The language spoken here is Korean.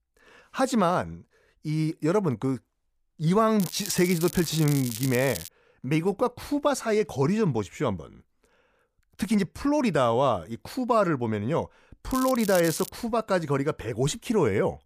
하지만 이 여러분 그 이왕 세계지도 펼치신 김에 미국과 쿠바 사이의 거리 좀 보십시오 한번. 특히 이제 플로리다와 이 쿠바를 보면요 플로리다에서 쿠바까지 거리가 150km예요.